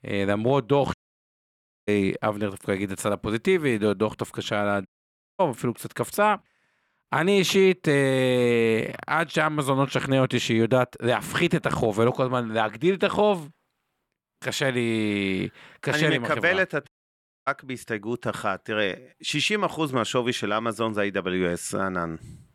למרות דוח אבנר דווקא יגיד את הצד הפוזיטיבי, דוח דווקא שאלה טוב, אפילו קצת קפצה, אני אישית, עד שאמזונות שכנע אותי שהיא יודעת להפחית את החוב ולא כל הזמן להגדיל את החוב, קשה לי, קשה אני לי אני מקבל את התזה רק בהסתייגות אחת. תראה, 60% מהשווי של אמזון זה ה-AWS, ענן